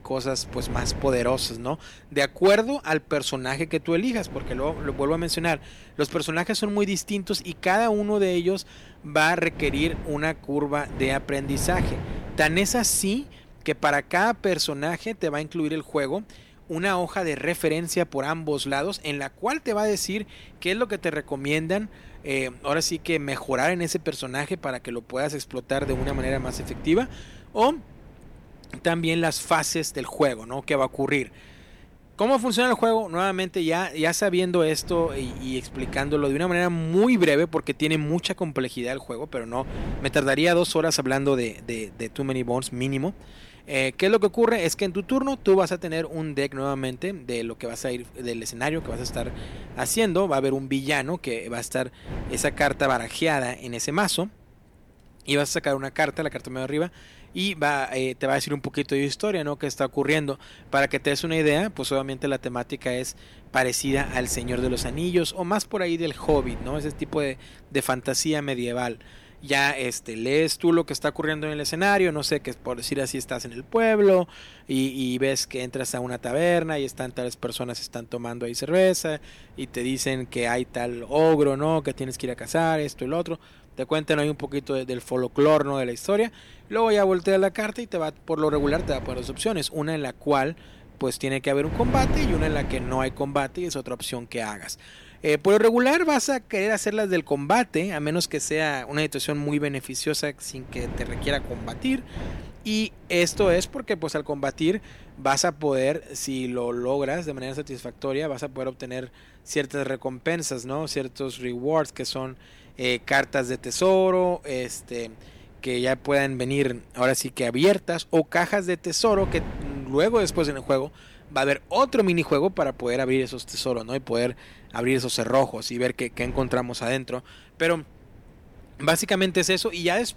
cosas pues más poderosas no de acuerdo al personaje que tú elijas porque lo, lo vuelvo a mencionar los personajes son muy distintos y cada uno de ellos va a requerir una curva de aprendizaje tan es así que para cada personaje te va a incluir el juego una hoja de referencia por ambos lados en la cual te va a decir qué es lo que te recomiendan eh, ahora sí que mejorar en ese personaje para que lo puedas explotar de una manera más efectiva o también las fases del juego, ¿no? ¿Qué va a ocurrir? ¿Cómo funciona el juego? Nuevamente ya, ya sabiendo esto y, y explicándolo de una manera muy breve porque tiene mucha complejidad el juego, pero no, me tardaría dos horas hablando de, de, de Too Many Bones mínimo. Eh, ¿Qué es lo que ocurre? Es que en tu turno tú vas a tener un deck nuevamente de lo que vas a ir, del escenario que vas a estar haciendo. Va a haber un villano que va a estar esa carta barajeada en ese mazo. Y vas a sacar una carta, la carta medio arriba, y va, eh, te va a decir un poquito de historia, ¿no? ¿Qué está ocurriendo? Para que te des una idea, pues obviamente la temática es parecida al Señor de los Anillos, o más por ahí del hobbit, ¿no? Ese tipo de, de fantasía medieval ya este lees tú lo que está ocurriendo en el escenario, no sé, que por decir así estás en el pueblo y, y ves que entras a una taberna y están tales personas están tomando ahí cerveza y te dicen que hay tal ogro, no que tienes que ir a cazar, esto y lo otro, te cuentan hay un poquito de, del folclor, no de la historia, luego ya volteas la carta y te va por lo regular te va a poner dos opciones, una en la cual pues tiene que haber un combate y una en la que no hay combate y es otra opción que hagas. Eh, por el regular vas a querer hacer las del combate, a menos que sea una situación muy beneficiosa sin que te requiera combatir. Y esto es porque pues al combatir vas a poder, si lo logras de manera satisfactoria, vas a poder obtener ciertas recompensas, ¿no? Ciertos rewards que son eh, cartas de tesoro, este... Que ya puedan venir ahora sí que abiertas o cajas de tesoro que luego después en el juego va a haber otro minijuego para poder abrir esos tesoros, ¿no? Y poder abrir esos cerrojos y ver qué, qué encontramos adentro. Pero básicamente es eso y ya